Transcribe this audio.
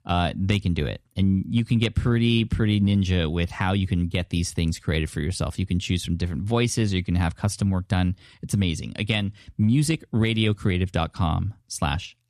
uh, they can do it, and you can get pretty pretty ninja with how you can get these things created for yourself. You can choose from different voices. Or you can have custom work done. It's amazing. Again, musicradiocreative.com/slash